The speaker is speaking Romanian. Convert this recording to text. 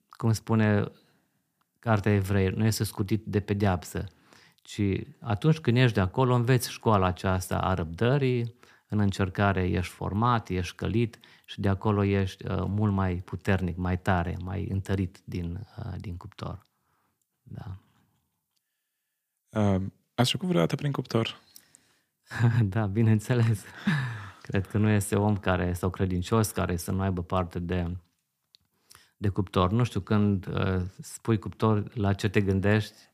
cum spune... Cartea Evrei nu este scutit de pedeapsă. ci atunci când ești de acolo, înveți școala aceasta a răbdării, în încercare ești format, ești călit și de acolo ești uh, mult mai puternic, mai tare, mai întărit din, uh, din cuptor. Da. Uh, așa făcut vreodată prin cuptor? da, bineînțeles. Cred că nu este om care sau credincios care să nu aibă parte de de cuptor, Nu știu, când uh, spui cuptor la ce te gândești,